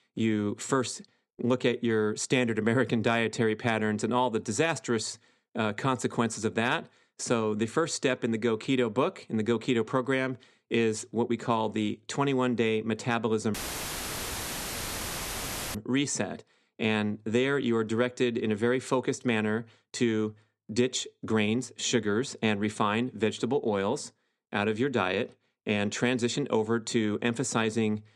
you first look at your standard American dietary patterns and all the disastrous uh, consequences of that so the first step in the go-keto book in the go-keto program is what we call the 21-day metabolism reset and there you are directed in a very focused manner to ditch grains sugars and refined vegetable oils out of your diet and transition over to emphasizing